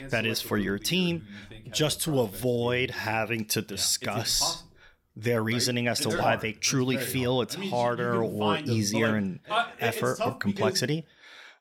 that is for your team, just to avoid having to discuss their reasoning as to why they truly feel it's harder or easier in effort or complexity.